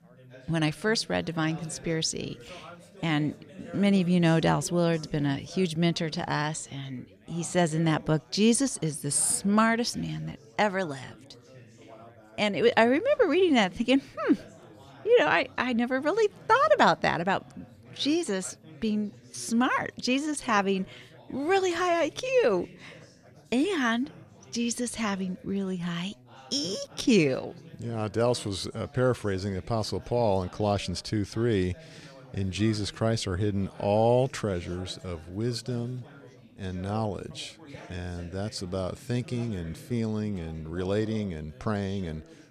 when I first read Divine Conspiracy, and many of you know Dallas Willard's been a huge mentor to us, and he says in that book, "Jesus is the smartest man that ever lived and it was, I remember reading that thinking, hmm you know I, I never really thought about that about jesus being smart jesus having really high iq and jesus having really high eq. yeah dallas was uh, paraphrasing the apostle paul in colossians 2 3 in jesus christ are hidden all treasures of wisdom and knowledge and that's about thinking and feeling and relating and praying and.